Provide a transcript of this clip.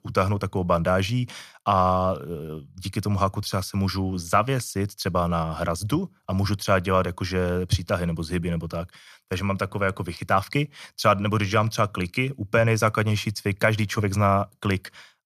utahnu takovou bandáží a díky tomu haku třeba se můžu zavěsit třeba na hrazdu a můžu třeba dělat jakože přítahy nebo zhyby nebo tak. Takže mám takové jako vychytávky, třeba, nebo když dělám třeba kliky, úplně nejzákladnější cvik, každý člověk zná klik